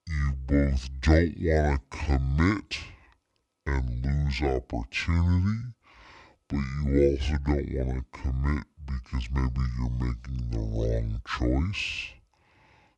you both don't want to commit and lose opportunity, but you also don't want to commit because maybe you're making the wrong choice.